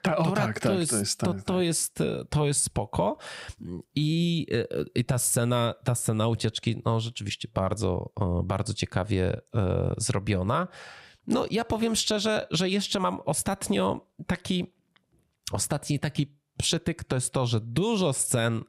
To jest to jest spoko i, i ta, scena, ta scena ucieczki, no rzeczywiście bardzo, bardzo ciekawie zrobiona. No ja powiem szczerze, że jeszcze mam ostatnio taki, ostatni taki Przytyk to jest to, że dużo scen,